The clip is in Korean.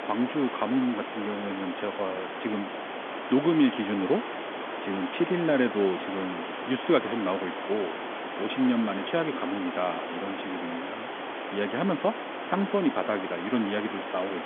광주 가뭄 같은 경우에는 제가 지금 녹음일 기준으로 지금 7일날에도 지금 뉴스가 계속 나오고 있고 50년 만에 최악의 가뭄이다 이런 식으로 이야기 하면서 상수원이 바닥이다 이런 이야기들도 나오고